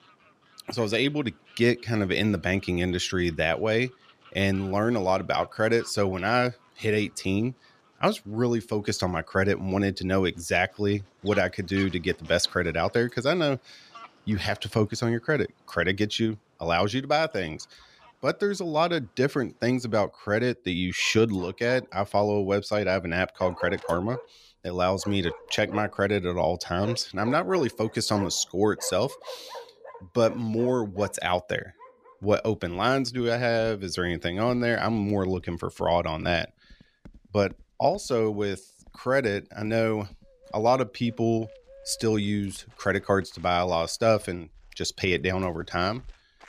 So I was able to get kind of in the banking industry that way and learn a lot about credit. So when I hit 18, I was really focused on my credit and wanted to know exactly what I could do to get the best credit out there because I know you have to focus on your credit. Credit gets you allows you to buy things. But there's a lot of different things about credit that you should look at. I follow a website, I have an app called Credit Karma that allows me to check my credit at all times. And I'm not really focused on the score itself, but more what's out there. What open lines do I have? Is there anything on there? I'm more looking for fraud on that. But also with credit, I know a lot of people still use credit cards to buy a lot of stuff and just pay it down over time.